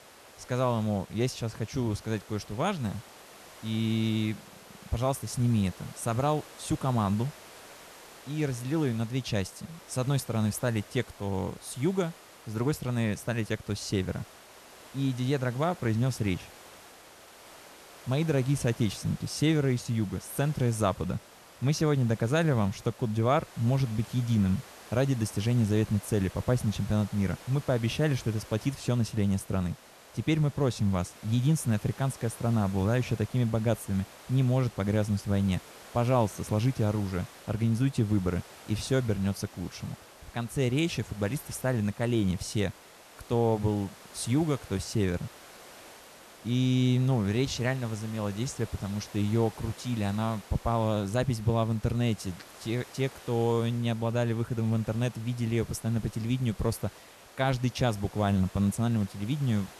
сказал ему, я сейчас хочу сказать кое-что важное, и, пожалуйста, сними это. Собрал всю команду и разделил ее на две части. С одной стороны стали те, кто с юга, с другой стороны стали те, кто с севера. И Дидье Драгба произнес речь. Мои дорогие соотечественники с севера и с юга, с центра и с запада, мы сегодня доказали вам, что Кудюар может быть единым ради достижения заветной цели — попасть на чемпионат мира. Мы пообещали, что это сплотит все население страны. Теперь мы просим вас. Единственная африканская страна, обладающая такими богатствами, не может погрязнуть в войне. Пожалуйста, сложите оружие, организуйте выборы, и все обернется к лучшему. В конце речи футболисты встали на колени, все, кто был с юга, кто с севера. И, ну, речь реально возымела действие, потому что ее крутили, она попала, запись была в интернете, те, те, кто не обладали выходом в интернет, видели ее постоянно по телевидению, просто каждый час буквально по национальному телевидению